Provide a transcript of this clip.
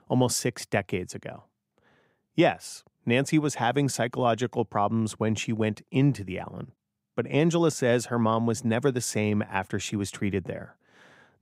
almost six decades ago. Yes, Nancy was having psychological problems when she went into the Allen but angela says her mom was never the same after she was treated there